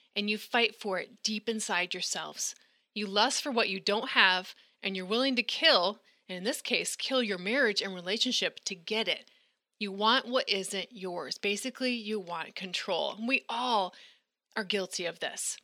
and you fight for it deep inside yourselves you lust for what you don't have and you're willing to kill and in this case kill your marriage and relationship to get it you want what isn't yours basically you want control and we all are guilty of this